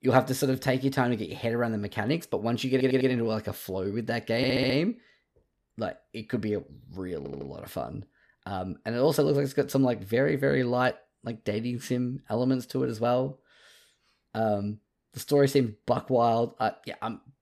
you'll have to sort of take your time to get your head around the mechanics. But once you get into like a flow with that game, like it could be a real lot of fun. Um, and it also looks like it's got some like very, very light, like dating sim elements to it as well. Um, the story seems buck wild. Uh, yeah, I'm